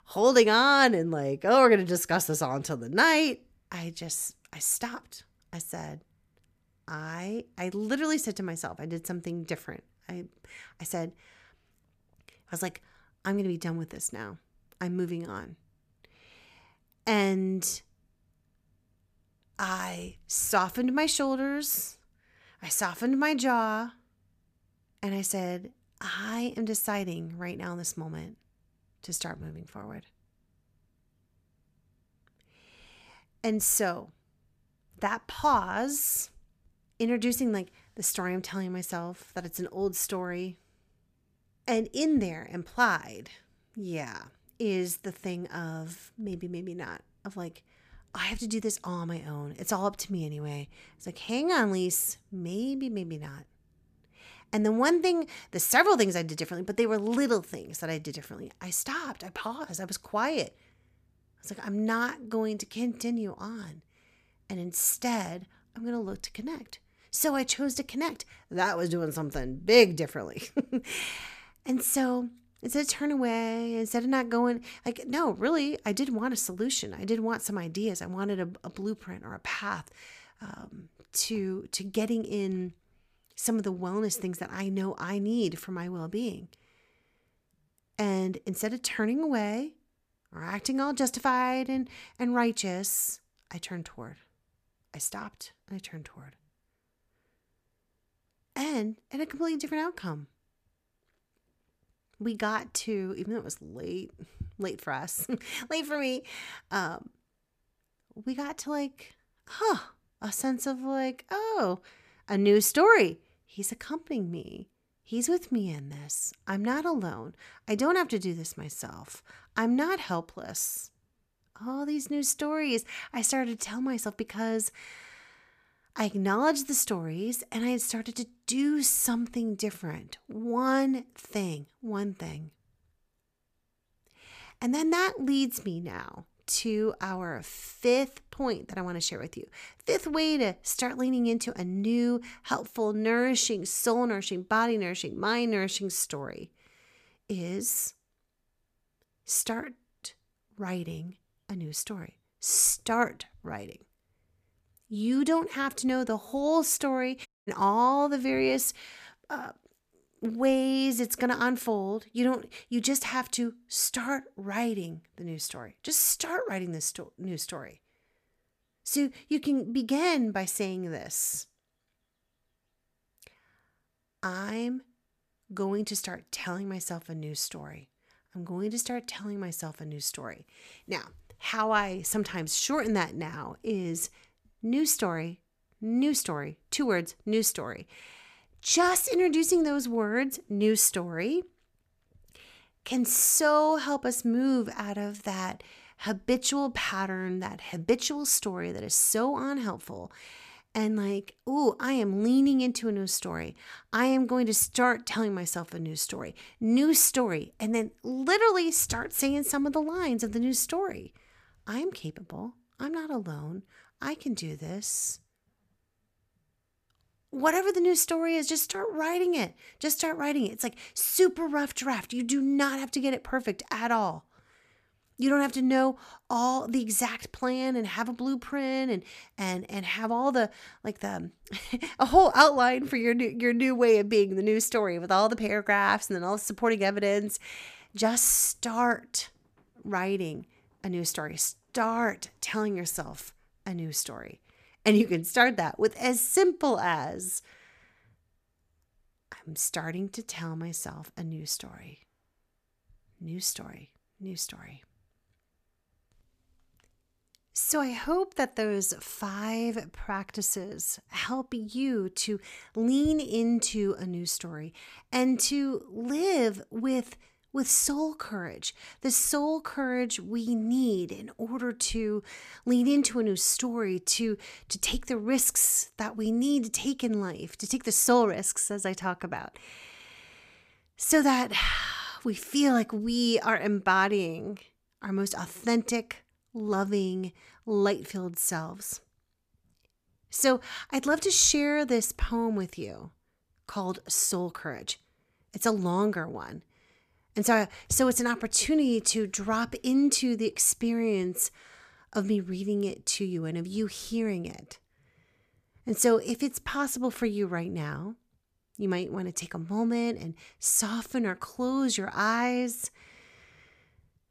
holding on and like oh we're gonna discuss this all until the night i just i stopped i said i i literally said to myself i did something different i i said i was like i'm gonna be done with this now i'm moving on and i softened my shoulders i softened my jaw and I said, I am deciding right now in this moment to start moving forward. And so that pause, introducing like the story I'm telling myself, that it's an old story. And in there implied, yeah, is the thing of maybe, maybe not, of like, I have to do this all on my own. It's all up to me anyway. It's like, hang on, Lise, maybe, maybe not. And the one thing, the several things I did differently, but they were little things that I did differently. I stopped. I paused. I was quiet. I was like, "I'm not going to continue on," and instead, I'm going to look to connect. So I chose to connect. That was doing something big differently. and so, instead of turn away, instead of not going, like, no, really, I did want a solution. I did want some ideas. I wanted a, a blueprint or a path um, to to getting in some of the wellness things that I know I need for my well-being. And instead of turning away or acting all justified and, and righteous, I turned toward. I stopped and I turned toward. And in a completely different outcome. We got to, even though it was late late for us, late for me, um, we got to like, huh, a sense of like, oh, a new story. He's accompanying me. He's with me in this. I'm not alone. I don't have to do this myself. I'm not helpless. All these new stories I started to tell myself because I acknowledged the stories and I had started to do something different. One thing, one thing. And then that leads me now. To our fifth point that I want to share with you. Fifth way to start leaning into a new, helpful, nourishing, soul nourishing, body nourishing, mind nourishing story is start writing a new story. Start writing. You don't have to know the whole story and all the various. Uh, ways it's going to unfold you don't you just have to start writing the new story just start writing this sto- new story so you can begin by saying this i'm going to start telling myself a new story i'm going to start telling myself a new story now how i sometimes shorten that now is new story new story two words new story just introducing those words, new story, can so help us move out of that habitual pattern, that habitual story that is so unhelpful. And, like, oh, I am leaning into a new story. I am going to start telling myself a new story, new story. And then, literally, start saying some of the lines of the new story. I am capable. I'm not alone. I can do this whatever the new story is just start writing it just start writing it it's like super rough draft you do not have to get it perfect at all you don't have to know all the exact plan and have a blueprint and and and have all the like the a whole outline for your new, your new way of being the new story with all the paragraphs and then all the supporting evidence just start writing a new story start telling yourself a new story and you can start that with as simple as I'm starting to tell myself a new story. New story, new story. So I hope that those five practices help you to lean into a new story and to live with. With soul courage, the soul courage we need in order to lean into a new story, to, to take the risks that we need to take in life, to take the soul risks, as I talk about, so that we feel like we are embodying our most authentic, loving, light filled selves. So, I'd love to share this poem with you called Soul Courage. It's a longer one. And so, so, it's an opportunity to drop into the experience of me reading it to you and of you hearing it. And so, if it's possible for you right now, you might want to take a moment and soften or close your eyes.